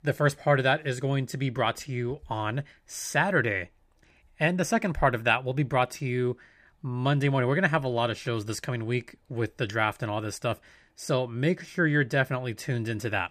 the first part of that is going to be brought to you on Saturday. And the second part of that will be brought to you Monday morning. We're going to have a lot of shows this coming week with the draft and all this stuff. So make sure you're definitely tuned into that.